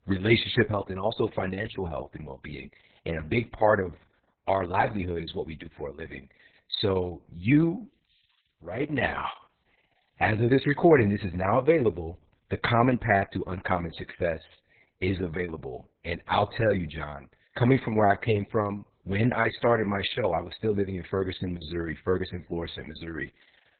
relationship health, and also financial health and well being. And a big part of our livelihood is what we do for a living. So, you right now, as of this recording, this is now available The Common Path to Uncommon Success is available and i'll tell you john coming from where i came from when i started my show i was still living in ferguson missouri ferguson florissant missouri